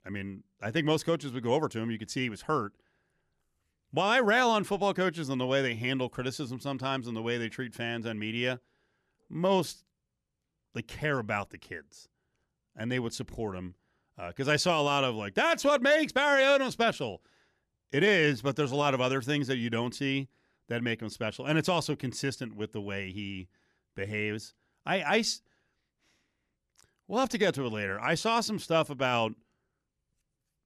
I mean, I think most coaches would go over to him. You could see he was hurt. While I rail on football coaches and the way they handle criticism sometimes, and the way they treat fans and media, most. They care about the kids and they would support him. Because uh, I saw a lot of like, that's what makes Barry Odom special. It is, but there's a lot of other things that you don't see that make him special. And it's also consistent with the way he behaves. I, I, We'll have to get to it later. I saw some stuff about